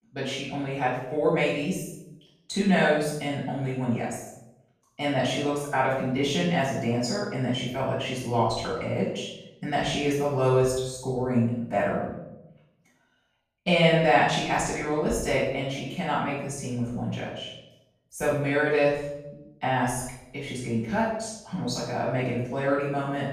But she only had four maybes, two no's, and only one yes. And that she looks out of condition as a dancer, and that she felt like she's lost her edge, and that she is the lowest scoring veteran. And that she has to be realistic and she cannot make this team with one judge. So Meredith asks if she's getting cut, almost like a Megan Flaherty moment